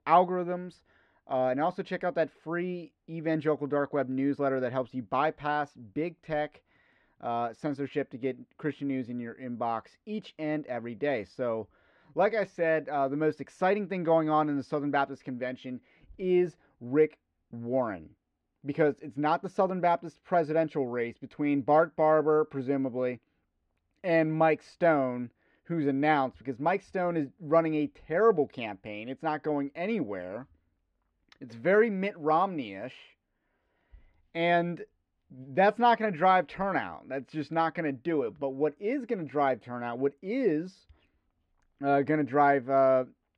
algorithms uh, and also check out that free evangelical dark web newsletter that helps you bypass big tech uh, censorship to get christian news in your inbox each and every day so like i said uh, the most exciting thing going on in the southern baptist convention is rick warren because it's not the southern baptist presidential race between bart barber presumably and mike stone who's announced because mike stone is running a terrible campaign it's not going anywhere it's very mitt romney-ish and that's not going to drive turnout. That's just not going to do it. But what is going to drive turnout, what is uh, going to drive uh,